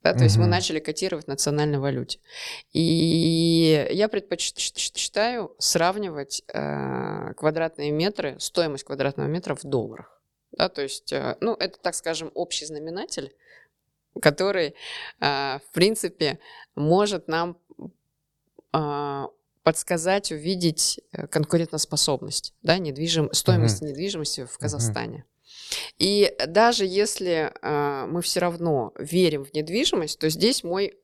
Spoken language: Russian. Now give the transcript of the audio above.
Да? То uh-huh. есть мы начали котировать в национальной валюте. И я предпочитаю сравнивать э, квадратные метры, стоимость квадратного метра в долларах. Да? То есть, э, ну, это, так скажем, общий знаменатель, который э, в принципе может нам э, подсказать, увидеть конкурентоспособность, да, uh-huh. стоимость недвижимости в uh-huh. Казахстане. И даже если мы все равно верим в недвижимость, то здесь мой